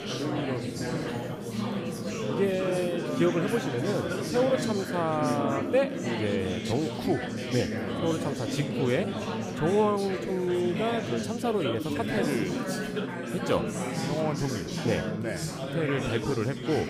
그렇습니다. 이게 기억을 해보시면은 음. 세월호 참사 때 이제 정후 정... 네, 네. 세월호 참사 직후에 정호원 총리가 그 참사로 인해서 사퇴를 했죠. 정호원 총리. 네. 네. 사퇴를 발표를 했고.